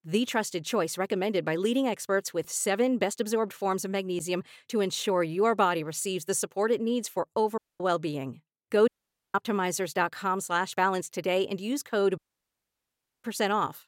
The trusted choice recommended by leading experts with seven best absorbed forms of magnesium to ensure your body receives the support it needs for overall well being. Go Biooptimizers.com slash balance today and use code for 10% off.